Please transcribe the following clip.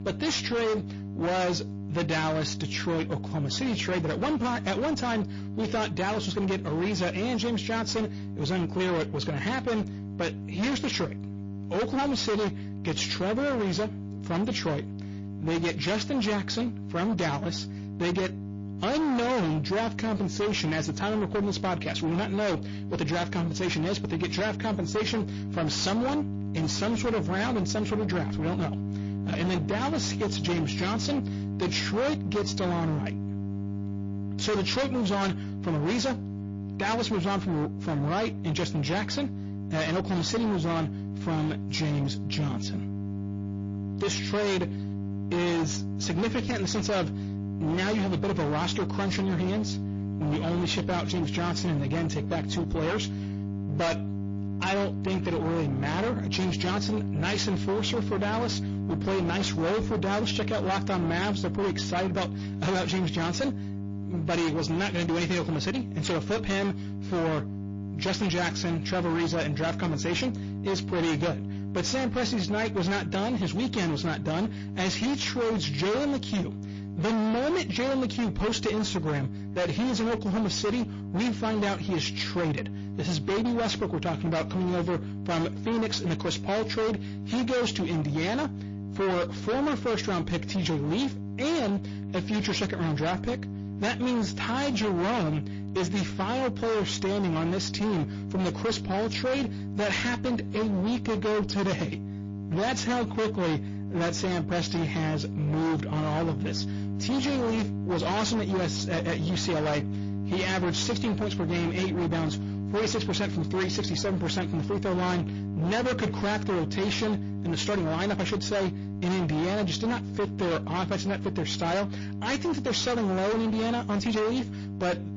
But this trade was the Dallas-Detroit-Oklahoma City trade. That at one po- at one time, we thought Dallas was going to get Ariza and James Johnson. It was unclear what was going to happen. But here's the trade: Oklahoma City gets Trevor Ariza from Detroit. They get Justin Jackson from Dallas. They get. Unknown draft compensation as the time I'm recording this podcast. We do not know what the draft compensation is, but they get draft compensation from someone in some sort of round in some sort of draft. We don't know. Uh, and then Dallas gets James Johnson. Detroit gets DeLon Wright. So Detroit moves on from Areza. Dallas moves on from, from Wright and Justin Jackson. Uh, and Oklahoma City moves on from James Johnson. This trade is significant in the sense of. Now you have a bit of a roster crunch on your hands when you only ship out James Johnson and again take back two players. But I don't think that it will really matter. James Johnson, nice enforcer for Dallas, will play a nice role for Dallas. Check out Locked on Mavs. They're pretty excited about about James Johnson, but he was not going to do anything to Oklahoma City. And so to flip him for Justin Jackson, Trevor Reza, and draft compensation is pretty good. But Sam Presti's night was not done. His weekend was not done as he trades Jalen McHugh. The moment Jalen the Cube posts to Instagram that he is in Oklahoma City, we find out he is traded. This is Baby Westbrook we're talking about coming over from Phoenix in the Chris Paul trade. He goes to Indiana for former first round pick TJ Leaf and a future second round draft pick. That means Ty Jerome is the final player standing on this team from the Chris Paul trade that happened a week ago today. That's how quickly. That Sam Presti has moved on all of this. TJ Leaf was awesome at US at UCLA. He averaged 16 points per game, eight rebounds, 46 percent from three, 67 percent from the free throw line. Never could crack the rotation and the starting lineup, I should say. In Indiana, just did not fit their offense and that fit their style. I think that they're selling low in Indiana on TJ Leaf, but